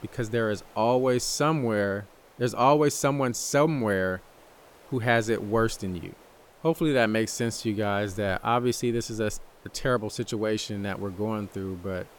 there is always somewhere, there's always someone somewhere who has it worse than you. Hopefully that makes sense to you guys that obviously this is a, a terrible situation that we're going through, but